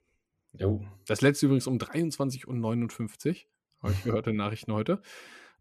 Jo. Das letzte übrigens um 23:59 Uhr. Habe ich ja. gehört in Nachrichten heute.